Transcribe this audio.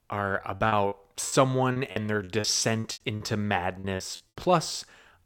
are about someone and their descent into madness plus